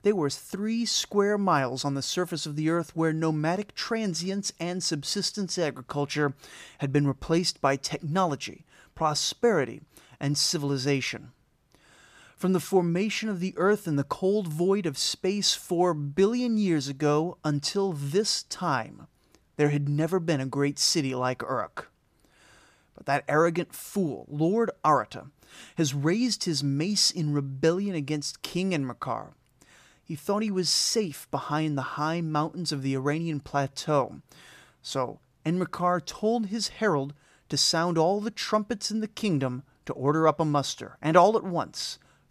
they were three square miles on the surface of the earth where nomadic transience and subsistence agriculture had been replaced by technology prosperity and civilization from the formation of the earth in the cold void of space four billion years ago until this time there had never been a great city like uruk but that arrogant fool lord arata has raised his mace in rebellion against king enmerkar he thought he was safe behind the high mountains of the iranian plateau so enmerkar told his herald to sound all the trumpets in the kingdom to order up a muster and all at once